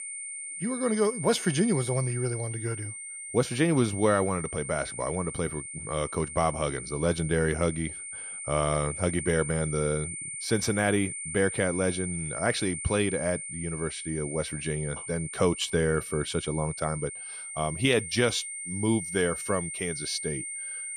You were going to go, West Virginia was the one that you really wanted to go to. West Virginia was where I wanted to play basketball. I wanted to play for uh, Coach Bob Huggins, the legendary Huggy, uh, Huggy Bear, man, the Cincinnati Bearcat legend. I actually played at the University of West Virginia, then coached there for such a long time. But um, he had just moved there from Kansas State,